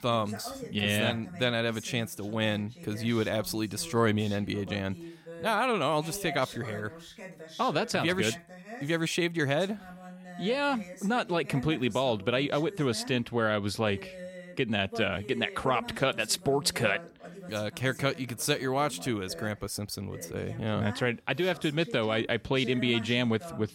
thumbs. Yeah. Then then I'd have a chance to win because you would absolutely destroy me in NBA Jam. No, I don't know. I'll just take off your hair. Oh, that sounds have you good. Ever, have you ever shaved your head? Yeah, not like completely bald, but I, I went through a stint where I was like getting that uh, getting that cropped cut, that sports cut. Uh haircut you could set your watch to, as Grandpa Simpson would say. Yeah. That's right. I do have to admit though, I, I played NBA Jam with with